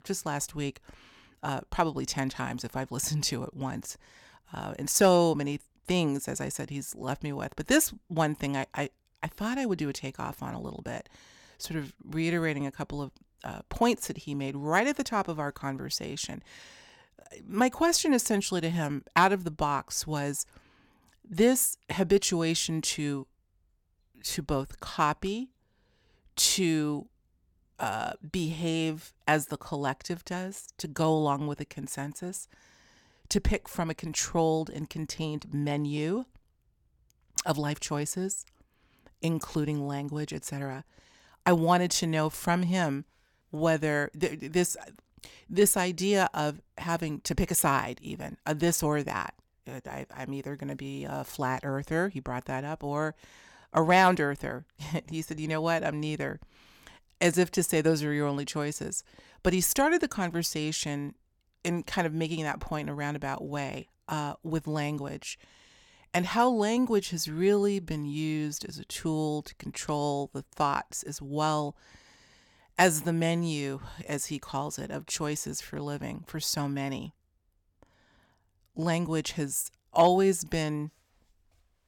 just last week. Uh, probably ten times if I've listened to it once, uh, and so many things as I said he's left me with. But this one thing I, I, I thought I would do a takeoff on a little bit, sort of reiterating a couple of uh, points that he made right at the top of our conversation. My question essentially to him, out of the box, was this habituation to to both copy to. Uh, behave as the collective does, to go along with a consensus, to pick from a controlled and contained menu of life choices, including language, etc. I wanted to know from him whether th- this this idea of having to pick a side even a this or that, I, I'm either gonna be a flat earther. He brought that up or a round earther. he said, you know what? I'm neither. As if to say those are your only choices. But he started the conversation in kind of making that point in a roundabout way uh, with language and how language has really been used as a tool to control the thoughts as well as the menu, as he calls it, of choices for living for so many. Language has always been